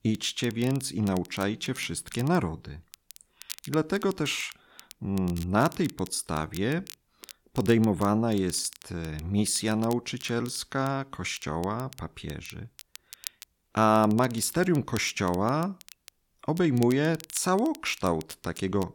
Idźcie więc i nauczajcie wszystkie narody. I dlatego też na tej podstawie podejmowana jest misja nauczycielska Kościoła papieży. A magisterium Kościoła obejmuje całokształt kształt takiego